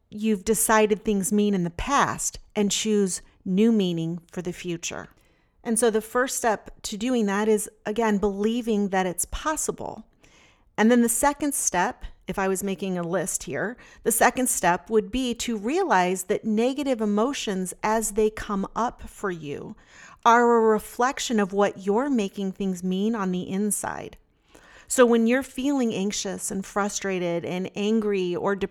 you've decided things mean in the past and choose new meaning for the future. And so, the first step to doing that is, again, believing that it's possible. And then, the second step, if I was making a list here, the second step would be to realize that negative emotions, as they come up for you, are a reflection of what you're making things mean on the inside. So, when you're feeling anxious and frustrated and angry or